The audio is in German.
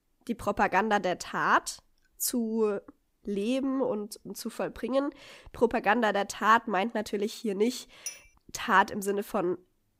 die Propaganda der Tat zu Leben und um zu vollbringen. Propaganda der Tat meint natürlich hier nicht Tat im Sinne von